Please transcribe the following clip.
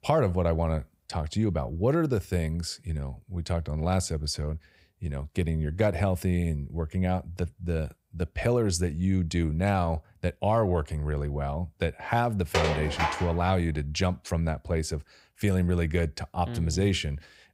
part of what I want to. Talk to you about what are the things, you know, we talked on the last episode, you know, getting your gut healthy and working out, the the the pillars that you do now that are working really well that have the foundation to allow you to jump from that place of feeling really good to optimization.